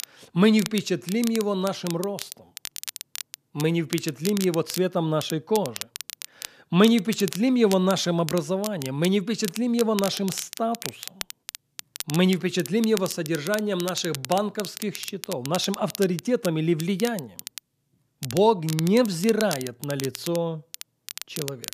Мы не впечатлим его нашим ростом. Мы не впечатлим его цветом нашей кожи. Мы не впечатлим его нашим образованием, мы не впечатлим его нашим статусом, мы не впечатлим его содержанием наших банковских счетов, нашим авторитетом или влиянием. Бог не взирает на лицо